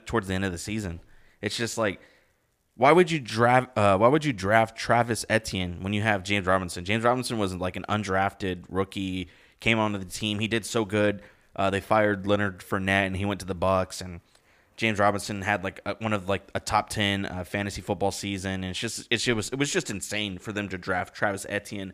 towards the end of the season. It's just like why would you draft uh, why would you draft Travis Etienne when you have James Robinson? James Robinson wasn't like an undrafted rookie, came onto the team. He did so good. Uh, they fired Leonard Fournette and he went to the Bucks and James Robinson had like a, one of like a top ten uh, fantasy football season, and it's just it was it was just insane for them to draft Travis Etienne